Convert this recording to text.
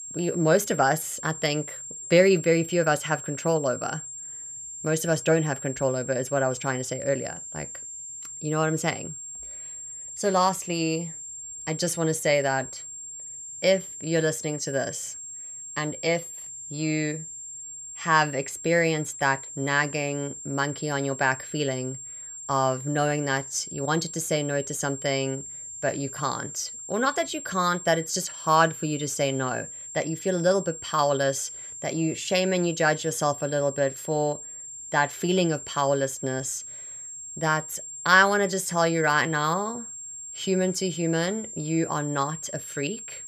we, most of us i think very very few of us have control over most of us don't have control over is what i was trying to say earlier like you know what i'm saying so lastly I just want to say that if you're listening to this and if you have experienced that nagging monkey on your back feeling of knowing that you wanted to say no to something, but you can't. Or not that you can't, that it's just hard for you to say no, that you feel a little bit powerless, that you shame and you judge yourself a little bit for that feeling of powerlessness. That I want to just tell you right now. Human to human, you are not a freak